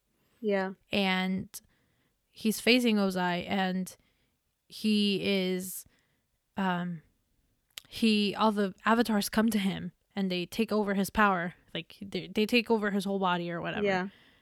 yeah, and he's facing Ozai and he is. Um he all the avatars come to him and they take over his power like they they take over his whole body or whatever yeah,